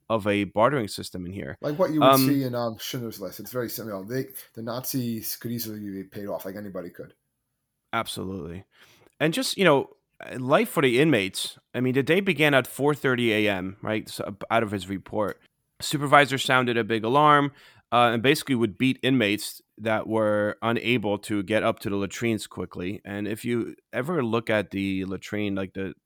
of a bartering system in here, like what you would um, see in um, Schindler's List. It's very similar. They, the Nazis could easily be paid off, like anybody could. Absolutely, and just you know, life for the inmates. I mean, the day began at four thirty a.m. Right so, out of his report, supervisor sounded a big alarm uh, and basically would beat inmates that were unable to get up to the latrines quickly. And if you ever look at the latrine, like the